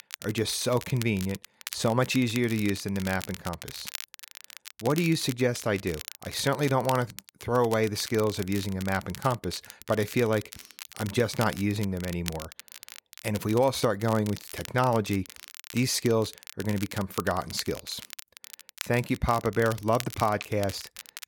are just so convenient, so much easier to use than the map and compass. What do you suggest I do? I certainly don't want to throw away the skills of using a map and compass, but I feel like I'm just not using them anymore. And if we all start going with technology, these skills are going to become forgotten skills. Thank you, Papa Bear. Love the podcast